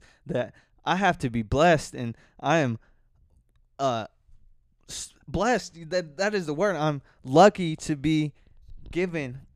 that i have to be blessed and i am uh blessed that that is the word i'm lucky to be given